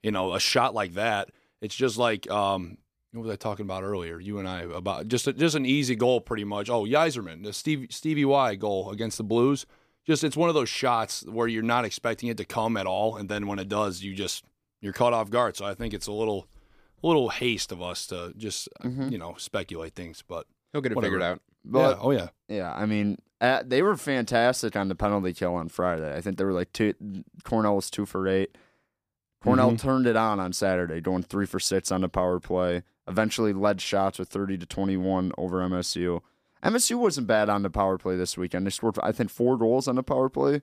you know, a shot like that. It's just like um what was I talking about earlier? You and I about just a, just an easy goal, pretty much. Oh, Yeiserman, the Steve, Stevie Y goal against the Blues. Just it's one of those shots where you're not expecting it to come at all, and then when it does, you just you're caught off guard. So I think it's a little a little haste of us to just mm-hmm. you know speculate things, but he'll get whatever. it figured out. But, yeah. oh yeah, yeah. I mean at, they were fantastic on the penalty kill on Friday. I think they were like two Cornell was two for eight. Cornell mm-hmm. turned it on on Saturday, going three for six on the power play. Eventually led shots with thirty to twenty one over MSU. MSU wasn't bad on the power play this weekend. They scored, I think, four goals on the power play.